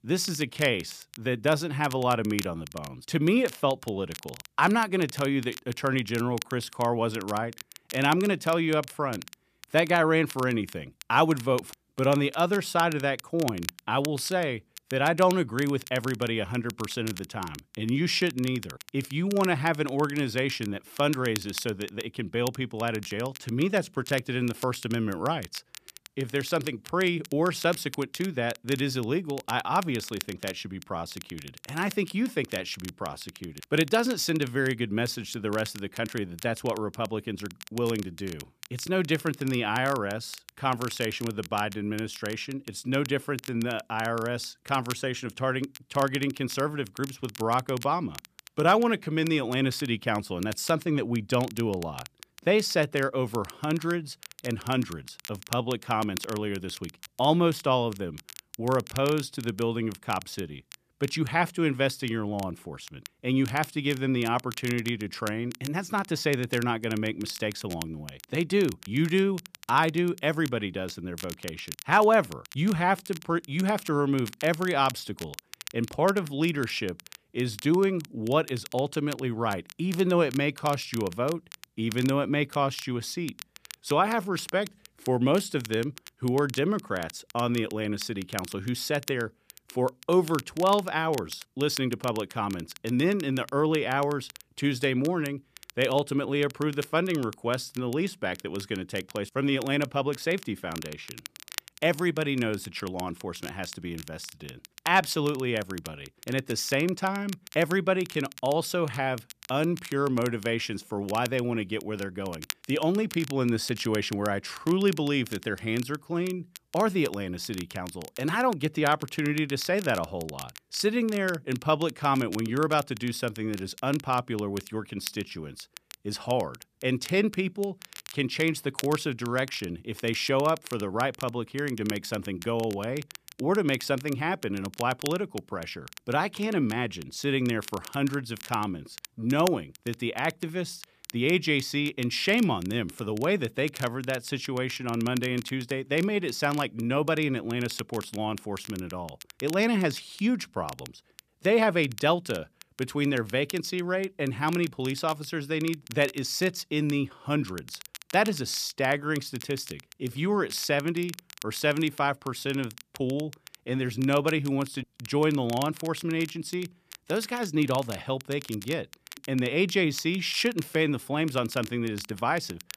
"This is a case that doesn't have a lot of meat on the bones." To me, it felt political. I'm not going to tell you that Attorney General Chris Carr wasn't right, and I'm going to tell you up front, if that guy ran for anything, I would vote. for him. But on the other side of that coin, I will say. That I don't agree with everybody 100% of the time, and you shouldn't either. If you want to have an organization that fundraises so that it can bail people out of jail, to me that's protected in the First Amendment rights. If there's something pre or subsequent to that that is illegal, I obviously think that should be prosecuted. And I think you think that should be prosecuted. But it doesn't send a very good message to the rest of the country that that's what Republicans are willing to do. It's no different than the IRS conversation with the Biden administration. It's no different than the IRS conversation of tar- targeting conservative groups with Barack Obama. But I want to commend the Atlanta City Council, and that's something that we don't do a lot. They sat there over hundreds of and hundreds of public comments earlier this week almost all of them were opposed to the building of Cop City but you have to invest in your law enforcement and you have to give them the opportunity to train and that's not to say that they're not going to make mistakes along the way they do you do i do everybody does in their vocation however you have to pr- you have to remove every obstacle and part of leadership is doing what is ultimately right even though it may cost you a vote even though it may cost you a seat so I have respect for most of them who are Democrats on the Atlanta City Council who sat there for over 12 hours listening to public comments and then in the early hours Tuesday morning they ultimately approved the funding request and the leaseback that was going to take place from the Atlanta Public Safety Foundation. Everybody knows that your law enforcement has to be invested in. Absolutely everybody. And at the same time, everybody can also have Unpure motivations for why they want to get where they're going. The only people in this situation where I truly believe that their hands are clean are the Atlanta City Council, and I don't get the opportunity to say that a whole lot. Sitting there in public comment when you're about to do something that is unpopular with your constituents is hard, and 10 people can change the course of direction if they show up for the right public hearing to make something go away. Or to make something happen and apply political pressure. But I can't imagine sitting there for hundreds of comments, knowing that the activists, the AJC, and shame on them for the way that they covered that situation on Monday and Tuesday, they made it sound like nobody in Atlanta supports law enforcement at all. Atlanta has huge problems. They have a delta between their vacancy rate and how many police officers they need that is sits in the hundreds. That is a staggering statistic. If you were at seventy or seventy-five percent of pool, And there's nobody who wants to join the law enforcement agency, those guys need all the help they can get. And the AJC shouldn't fan the flames on something that is divisive,